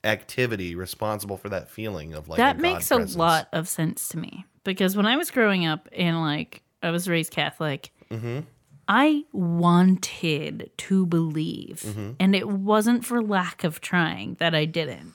activity responsible for that feeling of like that a makes God a presence. lot of sense to me because when I was growing up and like I was raised Catholic, mm-hmm. I wanted to believe, mm-hmm. and it wasn't for lack of trying that I didn't.